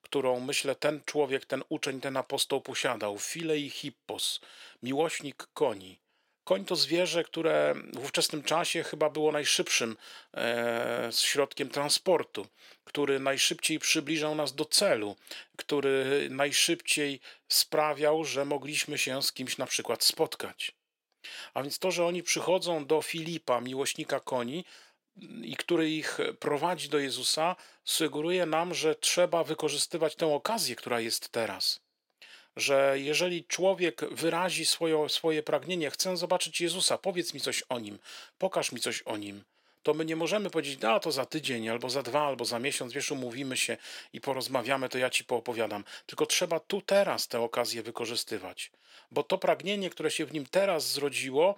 którą myślę ten człowiek, ten uczeń, ten apostoł posiadał. Filei Hippos, miłośnik koni. Koń to zwierzę, które w ówczesnym czasie chyba było najszybszym e, środkiem transportu, który najszybciej przybliżał nas do celu, który najszybciej sprawiał, że mogliśmy się z kimś na przykład spotkać. A więc, to, że oni przychodzą do Filipa, miłośnika koni i który ich prowadzi do Jezusa, sugeruje nam, że trzeba wykorzystywać tę okazję, która jest teraz że jeżeli człowiek wyrazi swoje, swoje pragnienie, chcę zobaczyć Jezusa, powiedz mi coś o nim, pokaż mi coś o nim, to my nie możemy powiedzieć, a no, to za tydzień, albo za dwa, albo za miesiąc, wiesz, umówimy się i porozmawiamy, to ja ci poopowiadam, tylko trzeba tu teraz tę okazję wykorzystywać, bo to pragnienie, które się w nim teraz zrodziło,